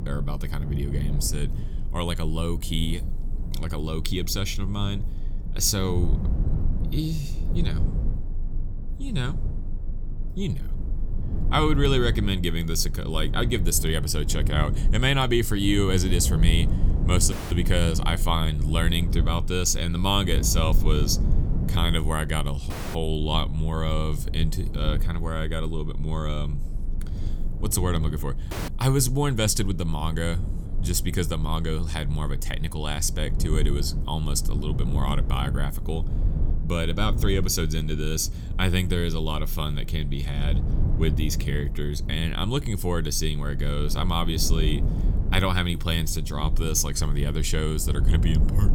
or about the kind of video games that are like a low-key like a low-key obsession of mine so eh, you know you know you know i would really recommend giving this a co- like i'd give this three episode check out it may not be for you as it is for me mostly because i find learning throughout this and the manga itself was kind of where i got a whole lot more of into uh, kind of where i got a little bit more um, what's the word i'm looking for i was more invested with the manga just because the manga had more of a technical aspect to it it was almost a little bit more autobiographical but about three episodes into this, I think there is a lot of fun that can be had with these characters, and I'm looking forward to seeing where it goes. I'm obviously, I don't have any plans to drop this like some of the other shows that are going to be in part